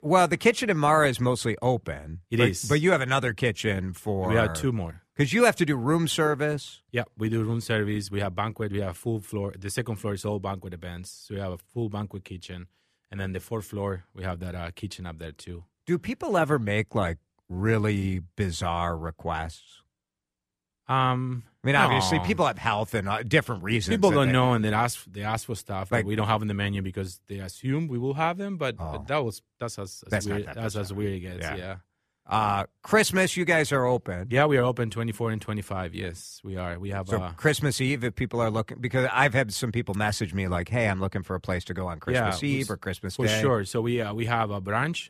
Well, the kitchen in Mara is mostly open. It but, is, but you have another kitchen for. We have two more because you have to do room service. Yeah, we do room service. We have banquet. We have full floor. The second floor is all banquet events. So We have a full banquet kitchen, and then the fourth floor we have that uh, kitchen up there too. Do people ever make like? Really bizarre requests. Um, I mean, obviously, oh. people have health and uh, different reasons. People don't they... know, and they ask, they ask for stuff that like, we don't have in the menu because they assume we will have them. But, oh. but that was that's as, as that's weird, that's as, as, as weird, that. it gets, yeah. yeah. Uh, Christmas! You guys are open. Yeah, we are open twenty four and twenty five. Yes, we are. We have so a, Christmas Eve. If people are looking, because I've had some people message me like, "Hey, I'm looking for a place to go on Christmas yeah, Eve we, or Christmas." For Day. sure. So we we have a branch, uh,